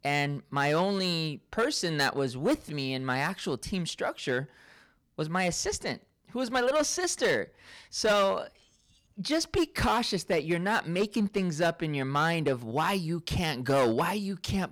And my only person that was with me in my actual team structure was my assistant who was my little sister so just be cautious that you're not making things up in your mind of why you can't go why you can't